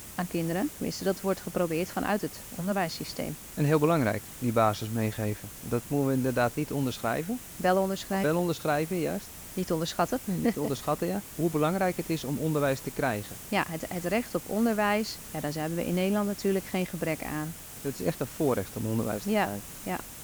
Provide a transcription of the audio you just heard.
aan kinderen. Tenminste, dat wordt geprobeerd vanuit het onderwijssysteem. En heel belangrijk, die basis meegeven. Dat moeten we inderdaad niet onderschrijven. Wel onderschrijven. Of wel onderschrijven, juist. Niet onderschatten. Niet onderschatten, ja. Hoe belangrijk het is om onderwijs te krijgen. Ja, het, het recht op onderwijs, ja, daar hebben we in Nederland natuurlijk geen gebrek aan. Het is echt een voorrecht om onderwijs te ja, krijgen. Ja.